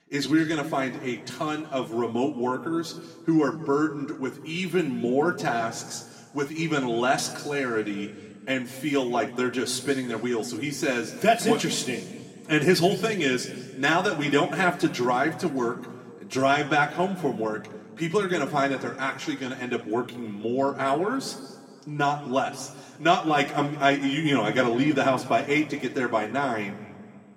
is we are going to find a ton of remote workers who are burdened with even more tasks with even less clarity and feel like they're just spinning their wheels. So he says, that's what? interesting. And his whole thing is now that we don't have to drive to work and drive back home from work, people are going to find that they're actually going to end up working more hours, not less, not like I, am I, you know, I got to leave the house by eight to get there by nine.